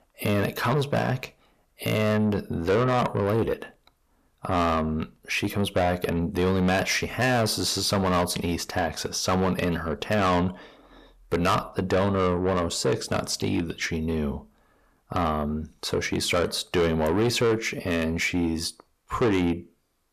and it comes back and they're not related um, she comes back and the only match she has this is someone else in east texas someone in her town but not the donor 106 not steve that she knew um, so she starts doing more research and she's pretty